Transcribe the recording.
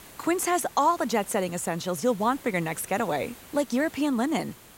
Quince has all the jet setting essentials you'll want for your next getaway, like European linen,